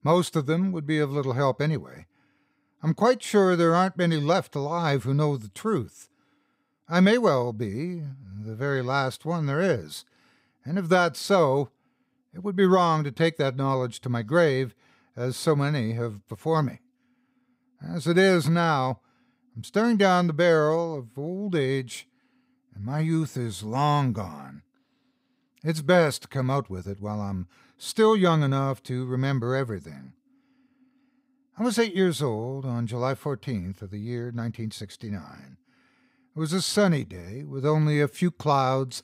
most of them would be of little help anyway i'm quite sure there aren't many left alive who know the truth i may well be the very last one there is and if that's so it would be wrong to take that knowledge to my grave as so many have before me as it is now i'm staring down the barrel of old age and my youth is long gone. It's best to come out with it while I'm still young enough to remember everything. I was eight years old on July 14th of the year 1969. It was a sunny day with only a few clouds